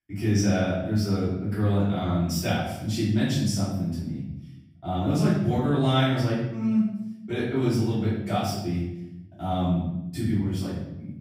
Because uh, there's a, a girl on staff and she had mentioned something to me. Um it was like borderline, I was like, mm, but it, it was a little bit gossipy. Um two people were just like